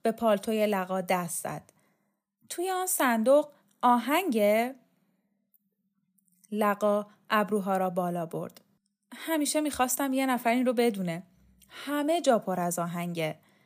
به پالتوی لقا دست زد. توی آن صندوق آهنگ لقا ابروها را بالا برد. همیشه میخواستم خواستم یه نفرین رو بدونه. همه جا پر از آهنگه.